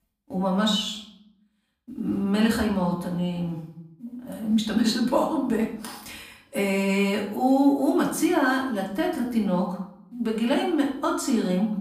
הוא ממש מלך האימהות, אני, אני משתמשת בו הרבה. אה, הוא, הוא מציע לתת לתינוק, בגילאים מאוד צעירים,